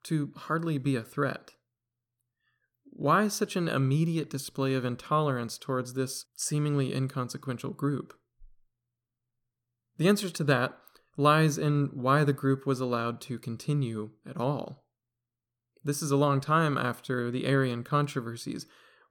to hardly be a threat. Why such an immediate display of intolerance towards this seemingly inconsequential group? The answer to that lies in why the group was allowed to continue at all. This is a long time after the Arian controversies